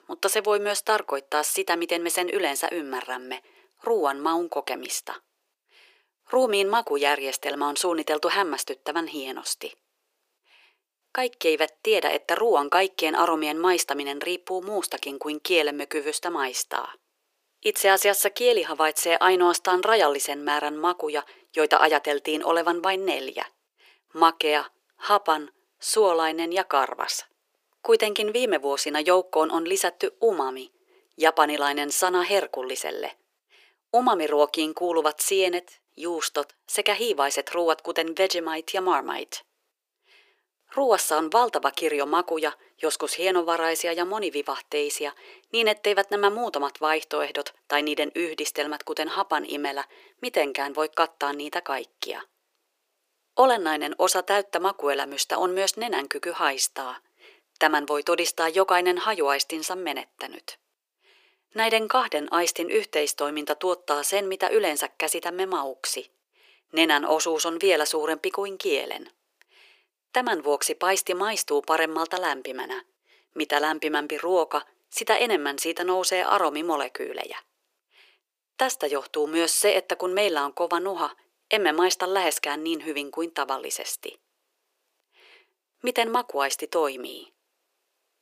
mutta se voi myös tarkoittaa sitä, miten me sen yleensä ymmärrämme, ruuan maun kokemista. Ruumiin makujärjestelmä on suunniteltu hämmästyttävän hienosti. Kaikki eivät tiedä, että ruoan kaikkien aromien maistaminen riippuu muustakin kuin kielemme kyvystä maistaa. Itse asiassa kieli havaitsee ainoastaan rajallisen määrän makuja, joita ajateltiin olevan vain neljä. Makea, hapan, suolainen ja karvas. Kuitenkin viime vuosina joukkoon on lisätty umami, japanilainen sana herkulliselle. Umamiruokiin kuuluvat sienet, juustot sekä hiivaiset ruoat kuten vegemite ja marmite. Ruoassa on valtava kirjo makuja, joskus hienovaraisia ja monivivahteisia, niin etteivät nämä muutamat vaihtoehdot tai niiden yhdistelmät kuten hapan imellä mitenkään voi kattaa niitä kaikkia. Olennainen osa täyttä makuelämystä on myös nenän kyky haistaa. Tämän voi todistaa jokainen hajuaistinsa menettänyt. Näiden kahden aistin yhteistoiminta tuottaa sen, mitä yleensä käsitämme mauksi. Nenän osuus on vielä suurempi kuin kielen. Tämän vuoksi paisti maistuu paremmalta lämpimänä. Mitä lämpimämpi ruoka, sitä enemmän siitä nousee aromimolekyylejä. Tästä johtuu myös se, että kun meillä on kova nuha, emme maista läheskään niin hyvin kuin tavallisesti. Miten makuaisti toimii?